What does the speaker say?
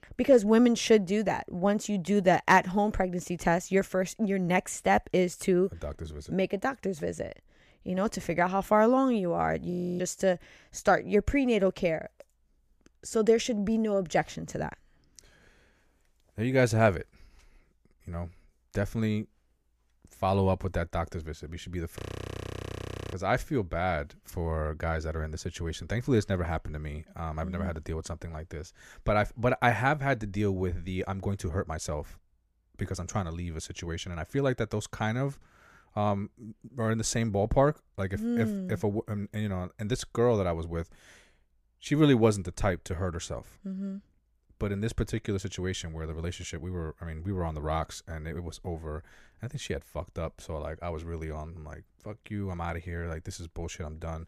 because women should do that once you do the at-home pregnancy test your first your next step is to a doctor's visit. make a doctor's visit you know to figure out how far along you are you just to start your prenatal care so there should be no objection to that. There, you guys have it. You know, definitely follow up with that doctor's visit. It should be the first Because I feel bad for guys that are in this situation. Thankfully, it's never happened to me. Um, I've mm-hmm. never had to deal with something like this. But I've but I have had to deal with the I'm going to hurt myself because I'm trying to leave a situation. And I feel like that those kind of um, are in the same ballpark. Like if mm. if if a you and, know, and, and this girl that I was with she really wasn't the type to hurt herself mm-hmm. but in this particular situation where the relationship we were i mean we were on the rocks and it, it was over and i think she had fucked up so like i was really on I'm like fuck you i'm out of here like this is bullshit i'm done